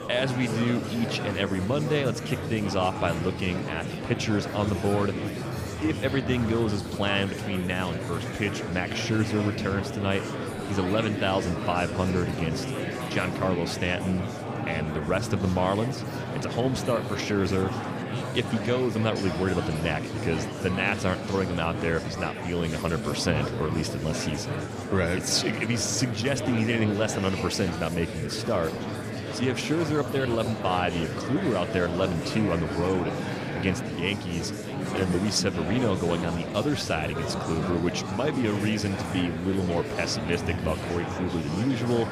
As we do each and every Monday, let's kick things off by looking at the pitchers on the board. If everything goes as planned between now and first pitch, Max Scherzer returns tonight. He's 11,500 against john carlos Stanton and the rest of the Marlins. It's a home start for Scherzer. If he goes, I'm not really worried about the neck because the Nats aren't throwing him out there if he's not feeling 100%, or at least unless he's. Right. It's, if he's suggesting he's anything less than 100%, he's not making the start. So you have Scherzer up there at 11.5. You have Kluber out there at 11.2 on the road against the Yankees. And then Luis Severino going on the other side against Kluber, which might be a reason to be a little more pessimistic about Corey Kluber than usual.